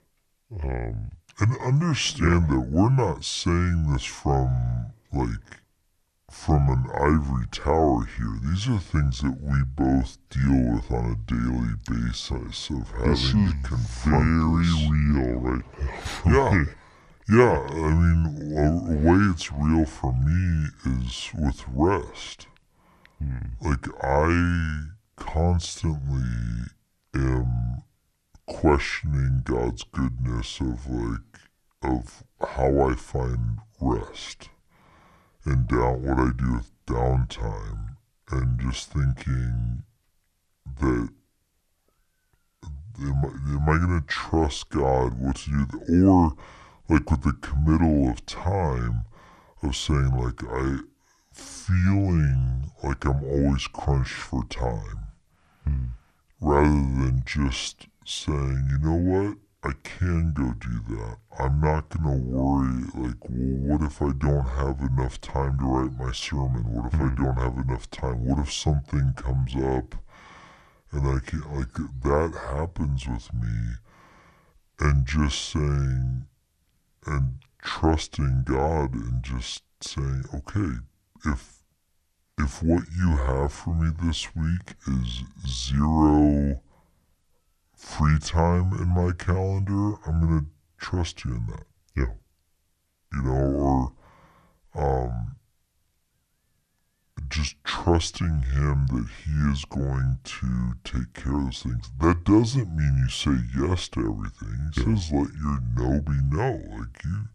and understand yeah. that we're not saying this from like from an ivory tower here these are things that we both deal with on a daily basis right. of having this is to confront very this real right now for yeah. me. yeah i mean a way it's real for me is with rest like I constantly am questioning God's goodness of like of how I find rest and down what I do with downtime and just thinking that am I, am I going to trust God what to do with, or like with the committal of time of saying like I feeling like I'm always crunched for time rather than just saying you know what i can go do that i'm not gonna worry like well what if i don't have enough time to write my sermon what if mm. i don't have enough time what if something comes up and i can't like that happens with me and just saying and trusting god and just saying okay if if what you have for me this week is zero free time in my calendar i'm gonna trust you in that yeah you know or um just trusting him that he is going to take care of those things. That doesn't mean you say yes to everything. He yeah. says let your no be no. Like you,